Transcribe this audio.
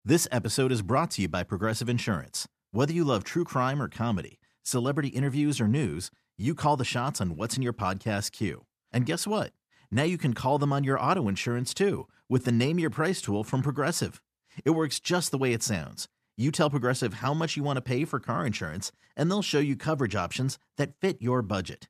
This episode is brought to you by Progressive Insurance. Whether you love true crime or comedy, celebrity interviews or news, you call the shots on what's in your podcast queue. And guess what? Now you can call them on your auto insurance too with the Name Your Price tool from Progressive. It works just the way it sounds. You tell Progressive how much you want to pay for car insurance and they'll show you coverage options that fit your budget.